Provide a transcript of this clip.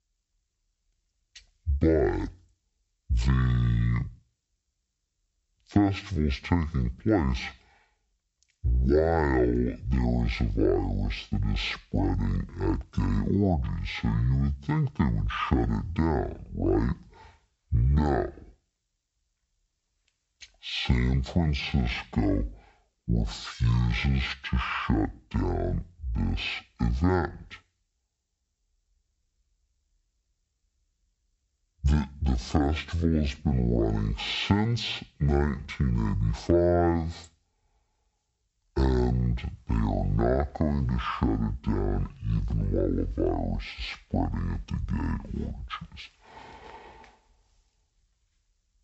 but the festival is taking place while there is a virus that is spreading at gay orgies. So you would think they would shut it down, right? No san francisco refuses to shut down this event the, the festival has been running since 1985 and they are not going to shut it down even while a virus is spreading at the gay orgies